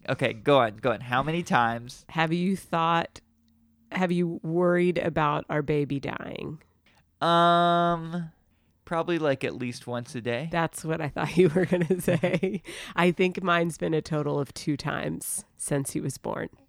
Okay, go on, go on. How many times? Have you thought. Have you worried about our baby dying? Um probably like at least once a day. That's what I thought you were going to say. I think mine's been a total of two times since he was born.